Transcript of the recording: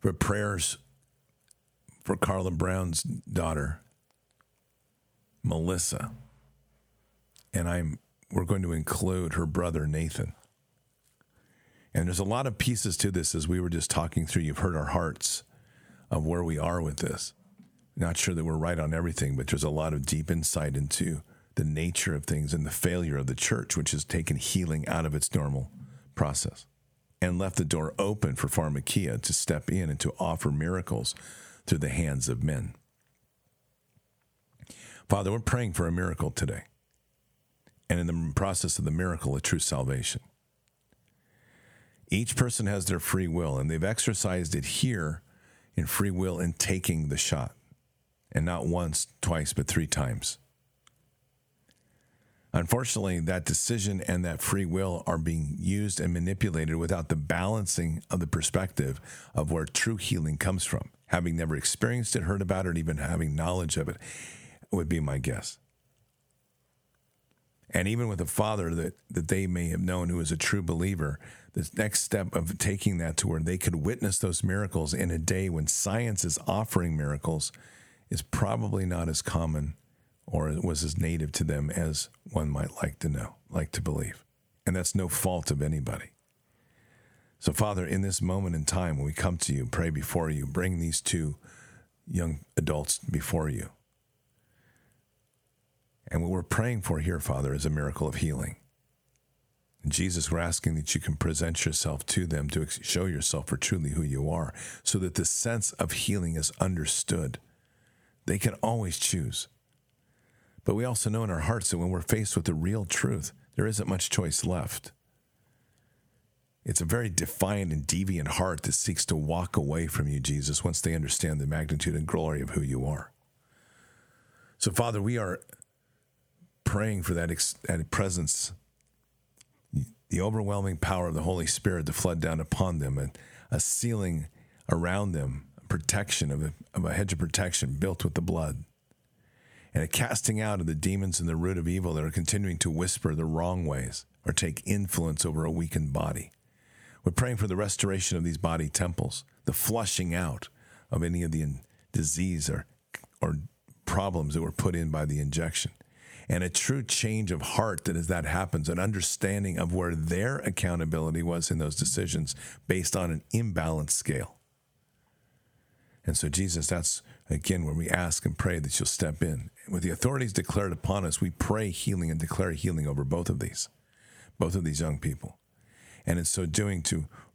for prayers for Carla Brown's daughter, Melissa. And I'm we're going to include her brother Nathan. And there's a lot of pieces to this as we were just talking through, you've heard our hearts of where we are with this. Not sure that we're right on everything, but there's a lot of deep insight into the nature of things and the failure of the church, which has taken healing out of its normal process and left the door open for Pharmakia to step in and to offer miracles through the hands of men. Father, we're praying for a miracle today. And in the process of the miracle, a true salvation. Each person has their free will, and they've exercised it here in free will in taking the shot. And not once, twice, but three times. Unfortunately, that decision and that free will are being used and manipulated without the balancing of the perspective of where true healing comes from. Having never experienced it, heard about it, even having knowledge of it, would be my guess. And even with a father that, that they may have known who is a true believer, the next step of taking that to where they could witness those miracles in a day when science is offering miracles is probably not as common or was as native to them as. One might like to know, like to believe. And that's no fault of anybody. So, Father, in this moment in time, when we come to you, pray before you, bring these two young adults before you. And what we're praying for here, Father, is a miracle of healing. Jesus, we're asking that you can present yourself to them to show yourself for truly who you are so that the sense of healing is understood. They can always choose but we also know in our hearts that when we're faced with the real truth there isn't much choice left it's a very defiant and deviant heart that seeks to walk away from you jesus once they understand the magnitude and glory of who you are. so father we are praying for that, ex- that presence the overwhelming power of the holy spirit to flood down upon them and a ceiling around them protection of a protection of a hedge of protection built with the blood. And a casting out of the demons and the root of evil that are continuing to whisper the wrong ways or take influence over a weakened body. We're praying for the restoration of these body temples, the flushing out of any of the disease or or problems that were put in by the injection. And a true change of heart that as that happens, an understanding of where their accountability was in those decisions based on an imbalanced scale. And so, Jesus, that's again where we ask and pray that you'll step in. With the authorities declared upon us, we pray healing and declare healing over both of these, both of these young people. And in so doing, to